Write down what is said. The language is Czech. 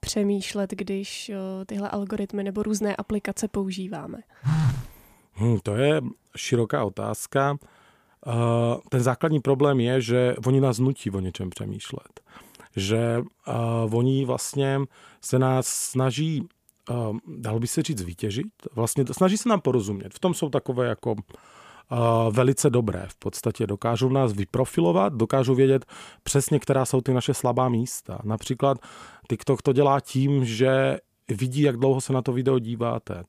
přemýšlet, když uh, tyhle algoritmy nebo různé aplikace používáme? Hmm, to je široká otázka. Uh, ten základní problém je, že oni nás nutí o něčem přemýšlet. Že uh, oni vlastně se nás snaží Um, dalo by se říct vytěžit, vlastně to, snaží se nám porozumět. V tom jsou takové jako uh, velice dobré, v podstatě dokážou nás vyprofilovat, dokážou vědět přesně, která jsou ty naše slabá místa. Například TikTok to dělá tím, že vidí, jak dlouho se na to video díváte.